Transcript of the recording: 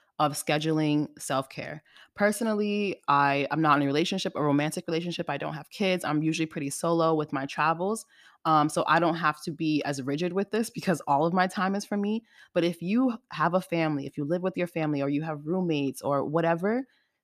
of scheduling self care. Personally, I am not in a relationship, a romantic relationship. I don't have kids. I'm usually pretty solo with my travels. Um, so I don't have to be as rigid with this because all of my time is for me. But if you have a family, if you live with your family or you have roommates or whatever,